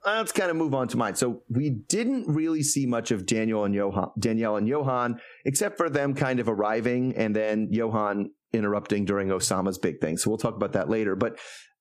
let's kind of move on to mine. So we didn't really see much of Daniel and Johan Danielle and Johan, except for them kind of arriving and then Johan interrupting during Osama's big thing. So we'll talk about that later. But